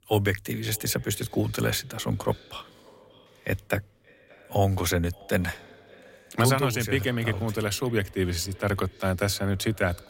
objektiivisesti sä pystyt kuuntelemaan sitä sun kroppaa. Että onko se nytten... Mä sanoisin pikemminkin tauti. kuuntele subjektiivisesti, tarkoittaa tässä nyt sitä, että